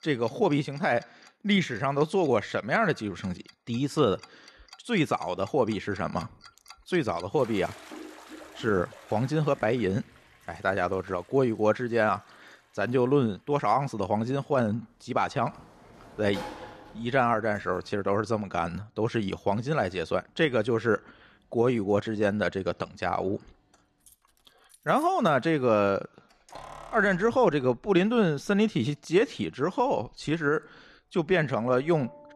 这个货币形态历史上都做过什么样的技术升级？第一次最早的货币是什么？最早的货币啊是黄金和白银。哎，大家都知道，国与国之间啊，咱就论多少盎司的黄金换几把枪。在一战、二战的时候，其实都是这么干的，都是以黄金来结算。这个就是国与国之间的这个等价物。然后呢？这个二战之后，这个布林顿森林体系解体之后，其实就变成了用